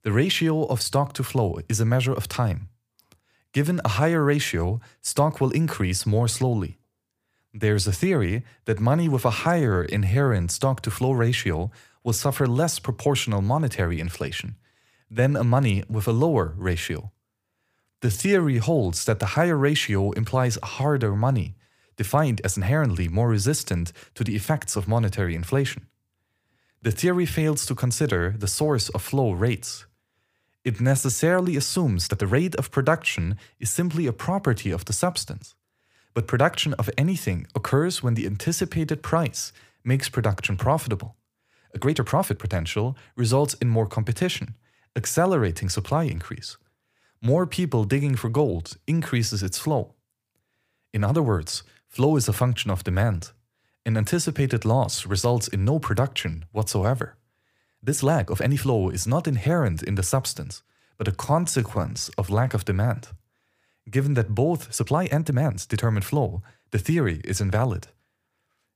The ratio of stock to flow is a measure of time. Given a higher ratio, stock will increase more slowly there is a theory that money with a higher inherent stock to flow ratio will suffer less proportional monetary inflation than a money with a lower ratio. the theory holds that the higher ratio implies harder money defined as inherently more resistant to the effects of monetary inflation the theory fails to consider the source of flow rates it necessarily assumes that the rate of production is simply a property of the substance. But production of anything occurs when the anticipated price makes production profitable. A greater profit potential results in more competition, accelerating supply increase. More people digging for gold increases its flow. In other words, flow is a function of demand. An anticipated loss results in no production whatsoever. This lack of any flow is not inherent in the substance, but a consequence of lack of demand. Given that both supply and demand determine flow, the theory is invalid.